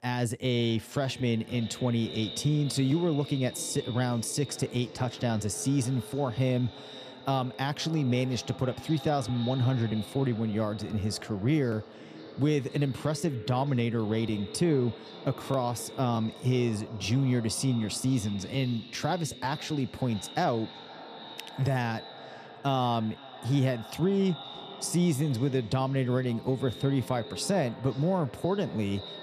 as a freshman in 2018 so you were looking at around 6 to 8 touchdowns a season for him um actually managed to put up 3141 yards in his career with an impressive dominator rating too across um his junior to senior seasons and Travis actually points out that um he had three seasons with a dominator rating over 35%, but more importantly,